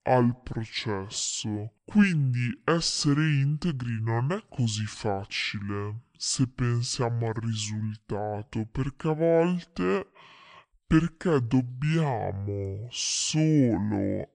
al processo. Quindi essere integri non è così facile se pensiamo al risultato, perché a volte perché dobbiamo solo